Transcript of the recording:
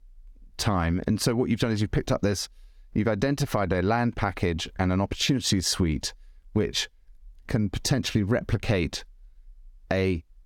time. And so, what you've done is you've picked up this, you've identified a land package and an opportunity suite which can potentially replicate a